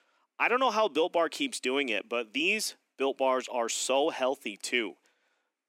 I don't know how Built Bar keeps doing it, but these Built bars are so healthy too.